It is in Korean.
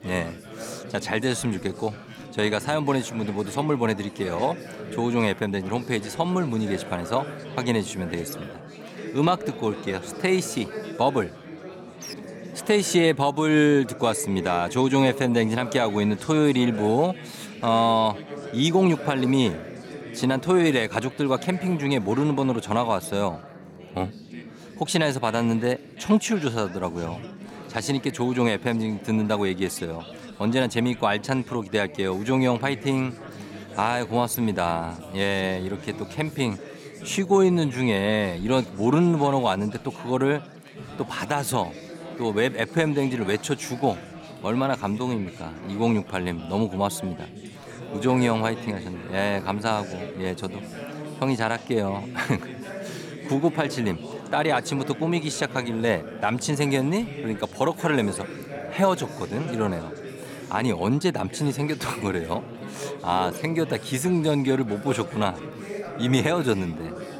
예. 자, 잘 되셨으면 좋겠고, 저희가 사연 보내주신 분들 모두 선물 보내드릴게요. 조우종의 f m 댄님 홈페이지 선물 문의 게시판에서 확인해 주시면 되겠습니다. 음악 듣고 올게요. 스테이시, 버블. 스테이시의 버블 듣고 왔습니다. 조우종 fm 댕진 함께 하고 있는 토요일 일부2068 어, 님이 지난 토요일에 가족들과 캠핑 중에 모르는 번호로 전화가 왔어요. 어? 혹시나 해서 받았는데 청취율 조사하더라고요. 자신있게 조우종 fm 듣는다고 얘기했어요. 언제나 재미있고 알찬 프로 기대할게요. 우종이 형 파이팅. 아 고맙습니다. 예 이렇게 또 캠핑 쉬고 있는 중에 이런 모르는 번호가 왔는데 또 그거를 또 받아서 또, 웹, f m 땡지를 외쳐주고, 얼마나 감동입니까? 2068님, 너무 고맙습니다. 우종이 형 화이팅 하셨는데, 예, 감사하고, 예, 저도, 형이 잘할게요. 9987님, 딸이 아침부터 꾸미기 시작하길래, 남친 생겼니? 그러니까 버럭화를 내면서 헤어졌거든? 이러네요. 아니, 언제 남친이 생겼던 거래요? 아, 생겼다. 기승전결을 못 보셨구나. 이미 헤어졌는데.